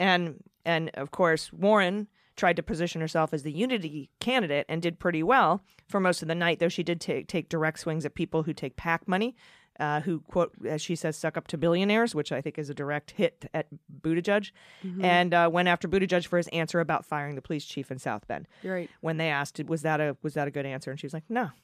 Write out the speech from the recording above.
And and of course, Warren tried to position herself as the unity candidate and did pretty well for most of the night, though she did take, take direct swings at people who take PAC money. Uh, who quote as she says suck up to billionaires, which I think is a direct hit at Buttigieg, mm-hmm. and uh, went after Buttigieg for his answer about firing the police chief in South Bend. Right. When they asked, was that a was that a good answer? And she was like, no.